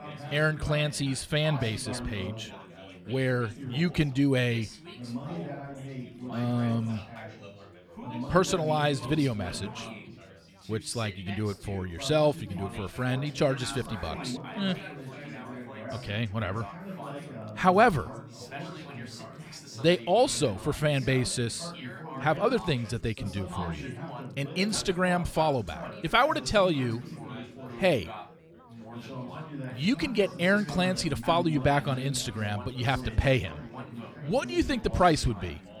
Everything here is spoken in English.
Aaron Clancy's fan basis page where you can do a um personalized video message which like you can do it for yourself you can do it for a friend he charges 50 bucks eh, okay whatever however they also for fan basis have other things that they can do for you an instagram follow back if i were to tell you hey you can get aaron clancy to follow you back on instagram but you have to pay him what do you think the price would be